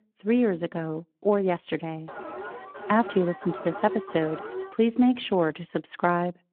three years ago, or yesterday. After you listen to this episode, please make sure to subscribe,